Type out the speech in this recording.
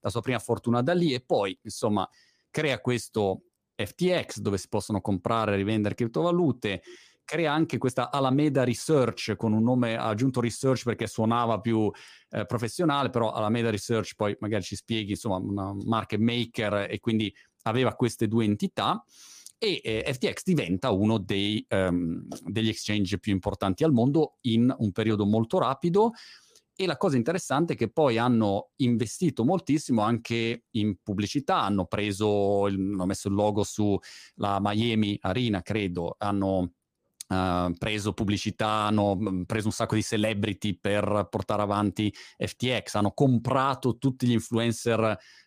la sua prima fortuna da lì. E poi insomma, crea questo FTX dove si possono comprare e rivendere criptovalute crea anche questa Alameda Research con un nome aggiunto Research perché suonava più eh, professionale però Alameda Research poi magari ci spieghi insomma una market maker e quindi aveva queste due entità e eh, FTX diventa uno dei, um, degli exchange più importanti al mondo in un periodo molto rapido e la cosa interessante è che poi hanno investito moltissimo anche in pubblicità hanno preso, il, hanno messo il logo sulla Miami Arena credo, hanno Uh, preso pubblicità, hanno preso un sacco di celebrity per portare avanti FTX, hanno comprato tutti gli influencer